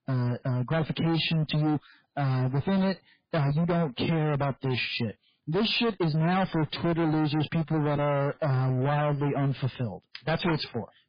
uh, gratification to you uh, within it, uh, you don't care about this shit. This shit is now for Twitter losers, people that are uh, wildly unfulfilled. That's who I, it's for,